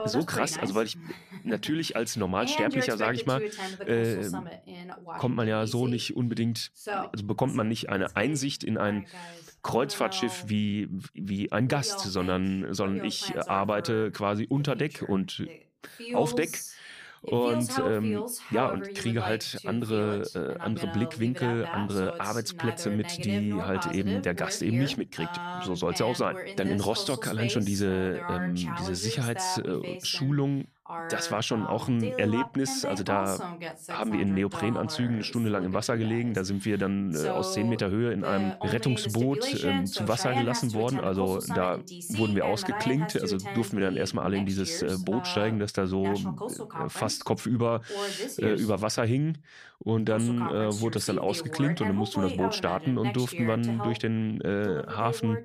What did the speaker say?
so krass. Also weil ich natürlich als Normalsterblicher, sage ich mal, äh, kommt man ja so nicht unbedingt also bekommt man nicht eine Einsicht in ein Kreuzfahrtschiff wie wie ein Gast, sondern sondern ich arbeite quasi unter Deck und auf Deck und ähm, ja und kriege halt andere äh, andere Blickwinkel, andere Arbeitsplätze mit, die halt eben der Gast eben nicht mitkriegt. So soll es ja auch sein. Dann in Rostock allein schon diese ähm, diese Sicherheitsschulung, das war schon auch ein Erlebnis. Also da haben wir in Neoprenanzügen eine Stunde lang im Wasser gelegen. Da sind wir dann äh, aus 10 Meter Höhe in einem Rettungsboot ähm, zu Wasser gelassen worden. Also da wurden wir ausgeklingt. Also durften wir dann erstmal alle in dieses äh, Boot steigen, das da so äh, fast kopfüber äh, über Wasser hing. Und dann äh, wurde das dann ausgeklingt und dann mussten wir das Boot starten und durften dann durch den äh, Hafen